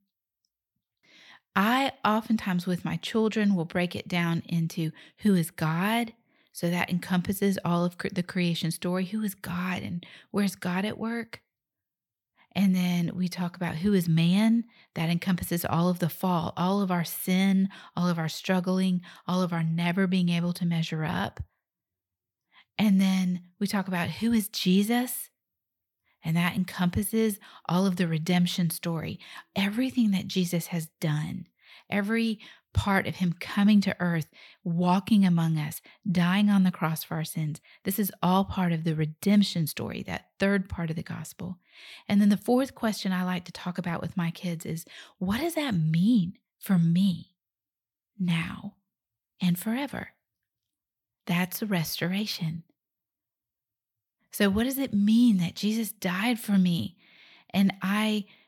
i oftentimes with my children will break it down into who is god so that encompasses all of cre- the creation story who is God and where's God at work? And then we talk about who is man, that encompasses all of the fall, all of our sin, all of our struggling, all of our never being able to measure up. And then we talk about who is Jesus? And that encompasses all of the redemption story, everything that Jesus has done. Every part of him coming to earth walking among us dying on the cross for our sins this is all part of the redemption story that third part of the gospel. and then the fourth question i like to talk about with my kids is what does that mean for me now and forever that's a restoration so what does it mean that jesus died for me and i